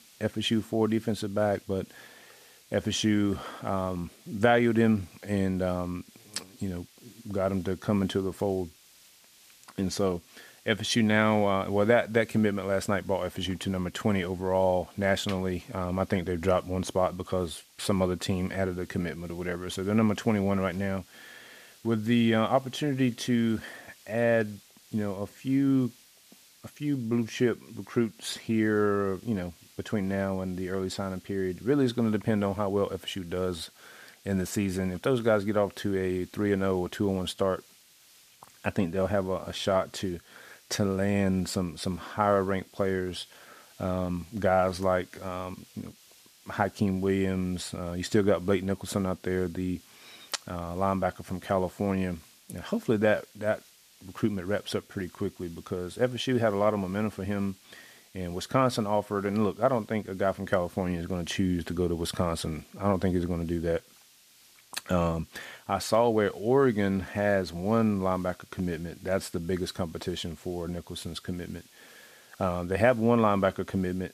FSU for defensive back, but FSU um, valued him and um, you know got him to come into the fold. And so FSU now, uh, well that that commitment last night brought FSU to number twenty overall nationally. Um, I think they've dropped one spot because some other team added a commitment or whatever, so they're number twenty one right now with the uh, opportunity to add you know, a few, a few blue ship recruits here, you know, between now and the early signing period really is going to depend on how well FSU does in the season. If those guys get off to a three and zero or two one start, I think they'll have a, a shot to, to land some, some higher ranked players, um, guys like, um, you know, Hykeen Williams, uh, you still got Blake Nicholson out there, the, uh, linebacker from California and hopefully that, that, recruitment wraps up pretty quickly because FSU had a lot of momentum for him and Wisconsin offered and look I don't think a guy from California is going to choose to go to Wisconsin I don't think he's going to do that um, I saw where Oregon has one linebacker commitment that's the biggest competition for Nicholson's commitment uh, they have one linebacker